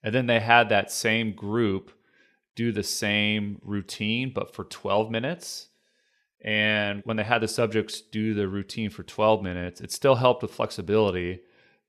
and then they had that same group do the same routine but for 12 minutes and when they had the subjects do the routine for 12 minutes it still helped with flexibility